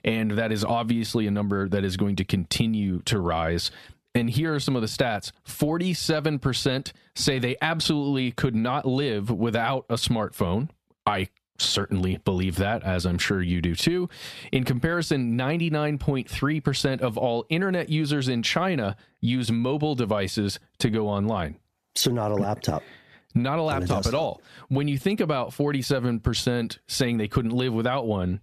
And that is obviously a number that is going to continue to rise. And here are some of the stats 47% say they absolutely could not live without a smartphone. I certainly believe that, as I'm sure you do too. In comparison, 99.3% of all internet users in China use mobile devices to go online. So, not a laptop. Not a laptop at all. When you think about 47% saying they couldn't live without one,